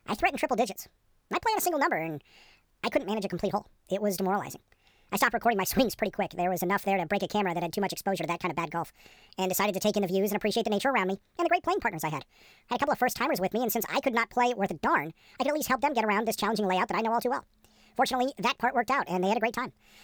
I threatened triple digits. I play on a single number, and I couldn't manage a complete hole. It was demoralizing. I stopped recording my swings pretty quick. There was enough there to break a camera that had too much exposure to that kind of bad golf, and decided to take in the views and appreciate the nature around me and the great playing partners I had. I had a couple of first timers with me, and since I could not play worth a darn, I could at least help them get around this challenging layout that I know all too well. Fortunately, that part worked out, and they had a great time.